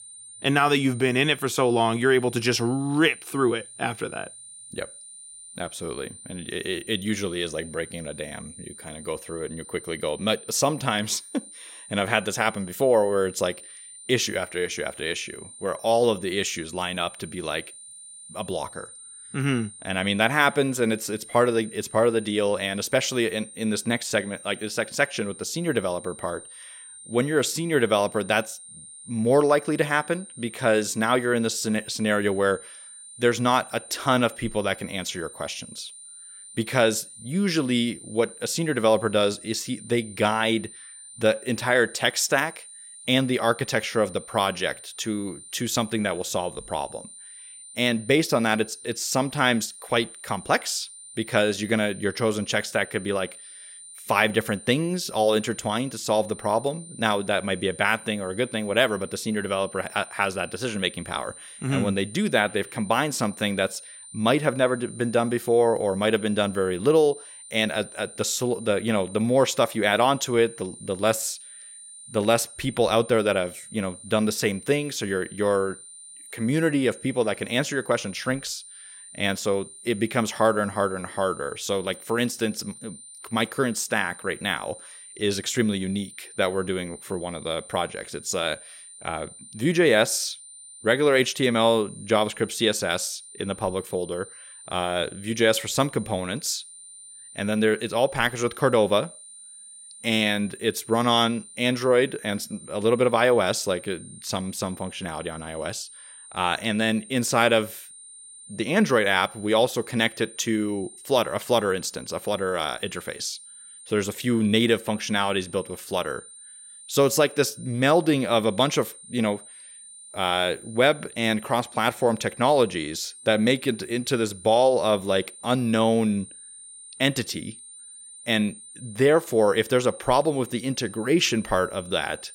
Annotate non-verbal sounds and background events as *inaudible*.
And now that you've been in it for so long, you're able to just rip through it after that. Yep. Absolutely. And it, it, it usually is like breaking a dam. You kind of go through it and you quickly go. But sometimes, *laughs* and I've had this happen before, where it's like issue after issue after issue, where all of the issues line up to be like a blocker. Mm-hmm. and i mean that happens and it's it's part of the it's part of the deal and especially in in this next segment like this section with the senior developer part when you're a senior developer that's more likely to happen because now you're in this scenario where there's not a ton of people that can answer your questions because usually what a senior developer does is he, they guide the entire tech stack and the architecture of the project to to something that will solve the problem and based on that, it's, it's sometimes quite complex because you're going to, your chosen check stack could be like five different things all intertwined to solve the problem. Now that might be a bad thing or a good thing, whatever, but the senior developer ha- has that decision-making power. Mm-hmm. And when they do that, they've combined something that's might have never been done before, or might've been done very little. And at, at the, the, you know, the more stuff you add on to it, the, the less, the less people out there that have, you know, done the same thing. So you're, you're community of people that can answer your question shrinks and so it becomes harder and harder and harder so like for instance my current stack right now is extremely unique that we're doing for one of the projects it's uh, uh, Vue.js, regular html javascript css in the public folder uh, Vue.js for some components and then there it's all packaged with cordova and it's run on android and a little bit of ios like some some functionality on ios uh, and then inside of the android app we also connect it to flutter a flutter instance a flutter uh, interface so there's a few native functionalities built with flutter so it's like this melding of a bunch of you know uh, web and cross platform technologies that make it into this ball of like unknown entity and therefore if there's a problem with the integration part of that